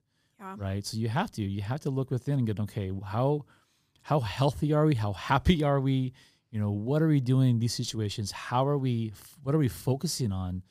right? So you have to you have to look within and get okay how how healthy are we? How happy are we? You know what are we doing in these situations? How are we? What are we focusing on